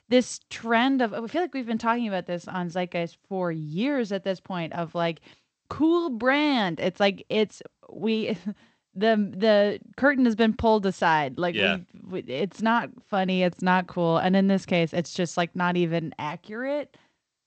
this trend of i feel like we've been talking about this on zeitgeist for years at this point of like cool brand it's like it's we the, the curtain has been pulled aside like yeah. we, we, it's not funny it's not cool and in this case it's just like not even accurate